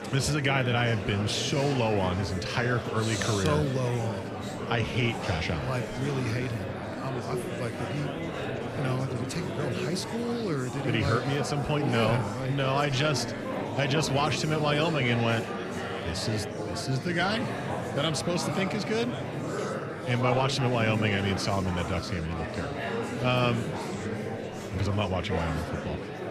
this is a guy that I have been so low on his entire early career. So low on. I hate Josh Allen. Like, really hate him. Like, I'm um, like, did he, you know, did he take your girl in high school, or did, did he, he like, hurt me at some point? Yeah, no, like, no. I just, I just watched him at Wyoming and went, this is this is the guy that I'm supposed to think is good and by watching him at Wyoming i mean saw him in that Ducks game and he looked terrible because um, i'm not watching wyoming football